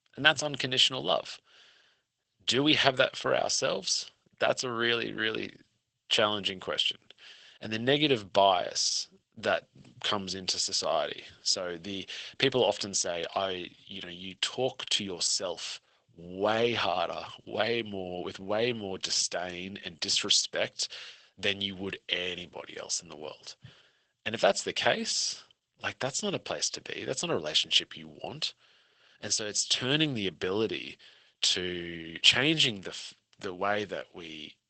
and that's unconditional love do we have that for ourselves that's a really really challenging question and the negative bias that comes into society so the people often say i you know you talk to yourself way harder way more with way more disdain and disrespect than you would anybody else in the world and if that's the case, like that's not a place to be. That's not a relationship you want. And so it's turning the ability to changing the the way that we